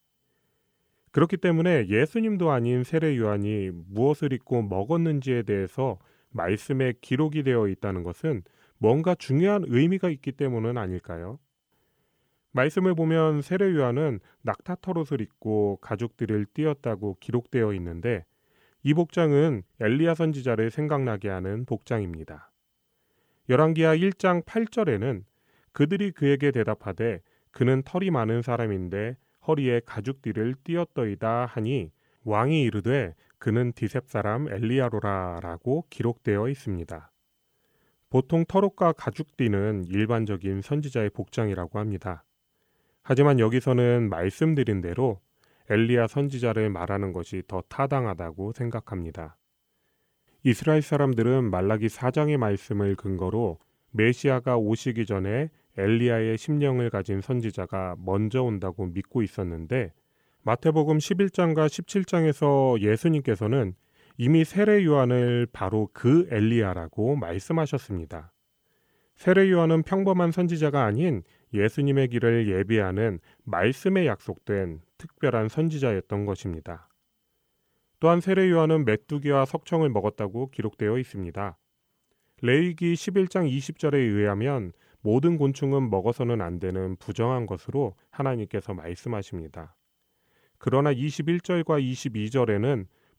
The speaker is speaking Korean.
그렇기 때문에 예수님도 아닌 세례요한이 무엇을 입고 먹었는지에 대해서 말씀에 기록이 되어 있다는 것은 뭔가 중요한 의미가 있기 때문은 아닐까요? 말씀을 보면 세례요한은 낙타 털옷을 입고 가족들을 띄었다고 기록되어 있는데 이 복장은 엘리야 선지자를 생각나게 하는 복장입니다. 11기하 1장 8절에는 그들이 그에게 대답하되 그는 털이 많은 사람인데 허리에 가죽 띠를 띄어 떠이다 하니 왕이 이르되 그는 디셉사람 엘리야로라라고 기록되어 있습니다. 보통 털옷과 가죽 띠는 일반적인 선지자의 복장이라고 합니다. 하지만 여기서는 말씀드린 대로 엘리야 선지자를 말하는 것이 더 타당하다고 생각합니다. 이스라엘 사람들은 말라기 4장의 말씀을 근거로 메시아가 오시기 전에 엘리야의 심령을 가진 선지자가 먼저 온다고 믿고 있었는데 마태복음 11장과 17장에서 예수님께서는 이미 세례요한을 바로 그 엘리야라고 말씀하셨습니다. 세례요한은 평범한 선지자가 아닌 예수님의 길을 예비하는 말씀에 약속된 특별한 선지자였던 것입니다. 또한 세레요한은 메뚜기와 석청을 먹었다고 기록되어 있습니다. 레이기 11장 20절에 의하면 모든 곤충은 먹어서는 안 되는 부정한 것으로 하나님께서 말씀하십니다. 그러나 21절과 22절에는